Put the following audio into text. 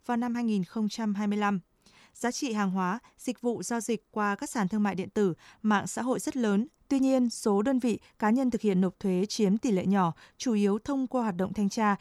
vào năm 2025. Giá trị hàng hóa, dịch vụ giao dịch qua các sàn thương mại điện tử, mạng xã hội rất lớn. Tuy nhiên, số đơn vị cá nhân thực hiện nộp thuế chiếm tỷ lệ nhỏ, chủ yếu thông qua hoạt động thanh tra,